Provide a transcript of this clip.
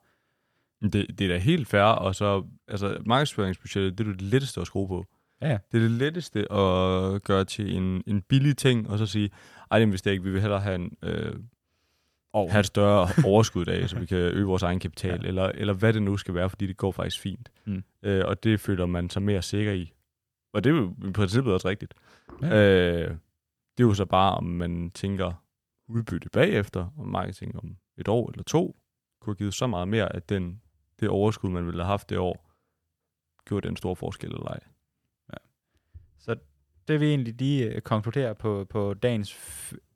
Det, det er da helt færre, og så... Altså, markedsføringsbudget, det er det letteste at skrue på. Ja. Det er det letteste at gøre til en, en billig ting, og så sige, ej, det hvis ikke... Vi vil hellere have, en, øh, oh. have et større overskud af så vi kan øge vores egen kapital, ja. eller, eller hvad det nu skal være, fordi det går faktisk fint. Mm. Øh, og det føler man sig mere sikker i. Og det er jo i princippet også altså rigtigt. Ja. Æh, det er jo så bare, om man tænker udbytte bagefter, om marketing om et år eller to, kunne have givet så meget mere, at den det overskud, man ville have haft det år, gjorde den store forskel eller leg. Ja. Så det vi egentlig lige konkluderer på, på dagens